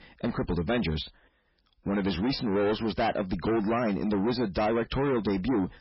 and Crippled Avengers. One of his recent roles was that of the gold line in the RZA directorial debut,